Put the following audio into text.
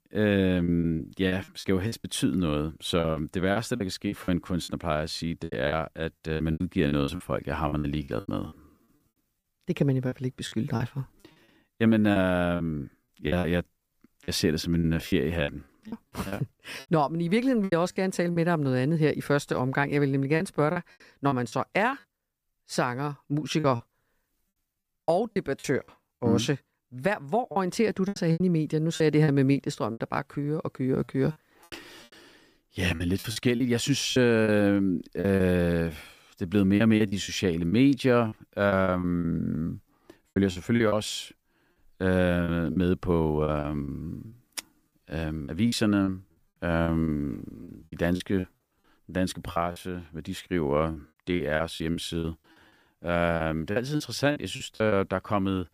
øh, ja, skal jo helst betyde noget. Så det værste, der kan ske for en kunstner, plejer at sige, det er, at øh, man udgiver noget, som folk har, man er ligeglade med. Det kan man i hvert fald ikke beskylde dig for. Jamen, øh, ja, ja, jeg, jeg ser det som en uh, fjer i hatten. Ja. ja. Nå, men i virkeligheden vil jeg også gerne tale med dig om noget andet her i første omgang. Jeg vil nemlig gerne spørge dig, når man så er sanger, musiker og debattør mm. også, hvad, hvor orienterer du dig så hen i medier? Nu sagde jeg det her med mediestrømmen, der bare kører og kører og kører. Ja, men lidt forskelligt. Jeg synes, øh, øh, det er blevet mere og mere de sociale medier. Øh, følger selvfølgelig også øh, med på øh, Um, aviserne um, De danske Danske presse Hvad de skriver DR's hjemmeside um, Det er altid interessant Jeg synes der, der er kommet